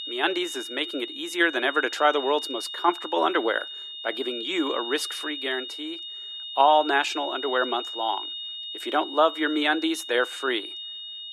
MeUndies is making it easier than ever to try the world's most comfortable underwear by giving you a risk-free guarantee all National Underwear Month long. If you don't love your MeUndies, they're free.